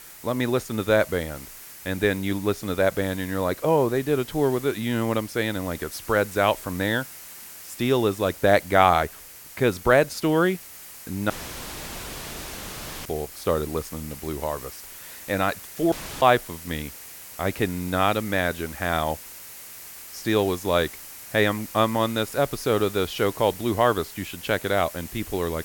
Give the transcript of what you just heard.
let me listen to that band and then you listen to that band and you're like oh they did a tour with it you know what i'm saying and like it spreads out from there Steele is like that guy. Cause Brad's story, not people started listening to Blue Harvest. And I for life of me, I cannot imagine how Steele was like, hey, I'm I'm on this episode of this show called Blue Harvest. You should check it out. And people are